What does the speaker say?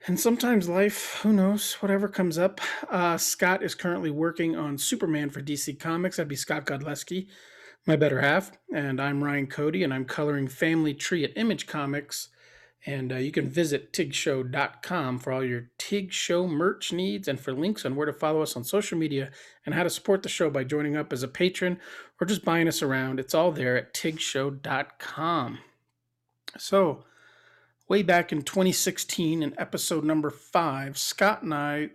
And sometimes life—who knows? Whatever comes up. Uh, Scott is currently working on Superman for DC Comics. That'd be Scott Godleski, my better half, and I'm Ryan Cody, and I'm coloring Family Tree at Image Comics. And uh, you can visit TigShow.com for all your Tig Show merch needs, and for links on where to follow us on social media, and how to support the show by joining up as a patron or just buying us around. It's all there at TigShow.com. So way back in 2016 in episode number five scott and i